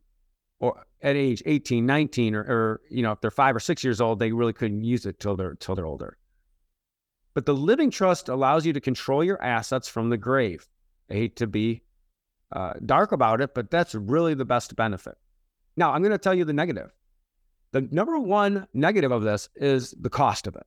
or at age 18, 19, or, or you know, if they're five or six years old, they really couldn't use it till they're till they're older. But the living trust allows you to control your assets from the grave. I hate to be uh, dark about it, but that's really the best benefit. Now, I'm going to tell you the negative. The number one negative of this is the cost of it.